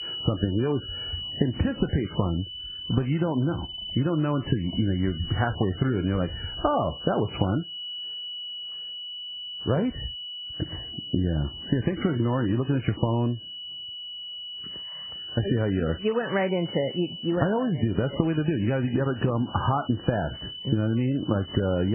something. We always anticipate fun, but you don't know. You don't know until you, you know you're halfway through and you're like, "Oh, that was fun," right? Yeah. See. Thanks for ignoring you. You're looking at your phone. I but see you, how you, you are. You went right into you. you went I always right do. That's it. the way to do it. You got to got to come hot and fast. You yeah. know what I mean? Yeah. Like uh, you